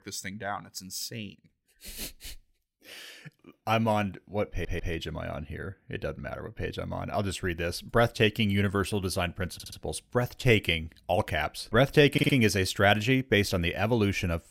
this thing down it's insane I'm on what page am I on here? It doesn't matter what page I'm on. I'll just read this. Breathtaking Universal Design Principles. Breathtaking, all caps. Breathtaking is a strategy based on the evolution of